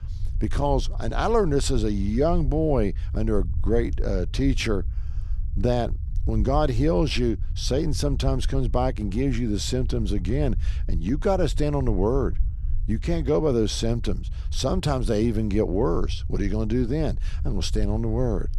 Because, and I learned this as a young boy under a great uh, teacher, that. When God heals you, Satan sometimes comes back and gives you the symptoms again. And you've got to stand on the word. You can't go by those symptoms. Sometimes they even get worse. What are you going to do then? I'm going to stand on the word,